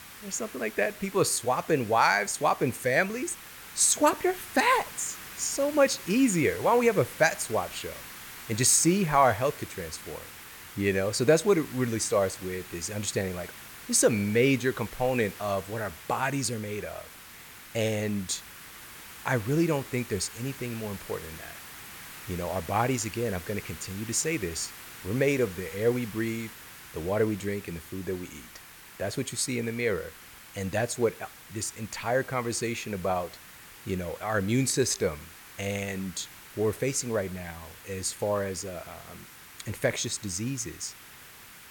or something like that. People are swapping wives, swapping families. Swap your fats. So much easier. Why don't we have a fat swap show? and just see how our health could transform you know so that's what it really starts with is understanding like this is a major component of what our bodies are made of and i really don't think there's anything more important than that you know our bodies again i'm going to continue to say this we're made of the air we breathe the water we drink and the food that we eat that's what you see in the mirror and that's what this entire conversation about you know our immune system and we're facing right now as far as uh, um, infectious diseases